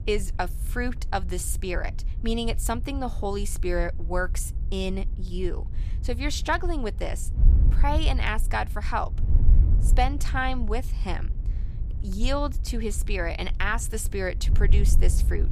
is a fruit of the Spirit, meaning it's something the Holy Spirit works in you. So if you're struggling with this, pray and ask God for help. Spend time with Him. Yield to His Spirit and ask the Spirit to produce this